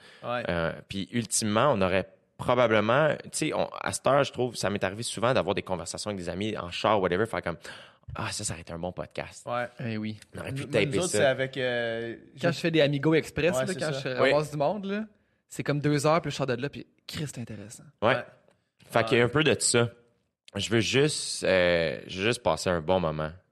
ouais. euh, puis ultimement on aurait probablement tu sais à cette heure je trouve ça m'est arrivé souvent d'avoir des conversations avec des amis en chat ou whatever fait que, comme ah, ça, ça aurait été un bon podcast. Ouais, oui. On aurait pu peut-être c'est avec. Euh, quand je... je fais des Amigos Express, ouais, là, c'est quand ça. je fais oui. du monde, là c'est comme deux heures, puis je sors de là, puis Christ, c'est intéressant. Ouais. ouais. Fait ouais. qu'il y a un peu de ça. Je veux juste, euh, juste passer un bon moment